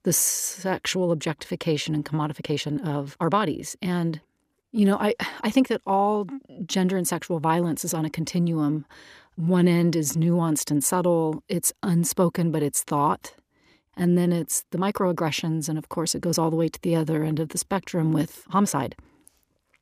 the sexual objectification and commodification of our bodies and you know i, I think that all gender and sexual violence is on a continuum one end is nuanced and subtle it's unspoken but it's thought and then it's the microaggressions and of course it goes all the way to the other end of the spectrum with homicide